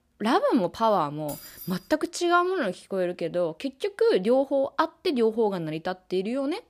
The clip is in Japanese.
らラブもパワーも全く違うものに聞こえるけど結局両方あって両方が成り立っているよね